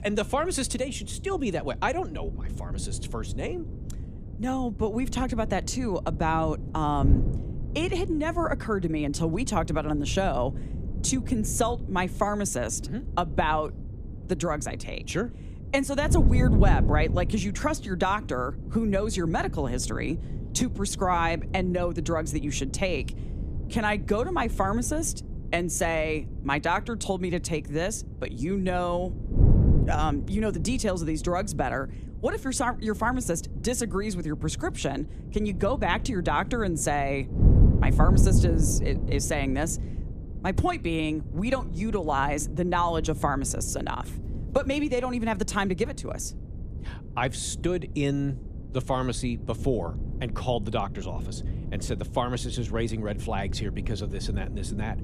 and the pharmacist today should still be that way i don't know my pharmacist's first name no but we've talked about that too about um, it had never occurred to me until we talked about it on the show to consult my pharmacist mm-hmm. about the drugs i take sure and so that's a weird web right like because you trust your doctor who knows your medical history to prescribe and know the drugs that you should take can i go to my pharmacist and say, my doctor told me to take this, but you know, um, you know the details of these drugs better. What if your your pharmacist disagrees with your prescription? Can you go back to your doctor and say, my pharmacist is, is is saying this? My point being, we don't utilize the knowledge of pharmacists enough, but maybe they don't even have the time to give it to us. I've stood in the pharmacy before and called the doctor's office. And said the pharmacist is raising red flags here because of this and that and this and that.